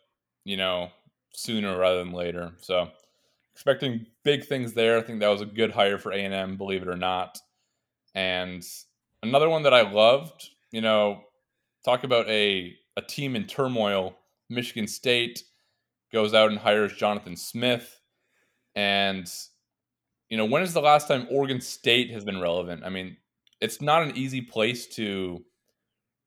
you know sooner rather than later so expecting big things there i think that was a good hire for a&m believe it or not and another one that i loved you know talk about a, a team in turmoil michigan state goes out and hires jonathan smith and you know when is the last time Oregon State has been relevant? I mean, it's not an easy place to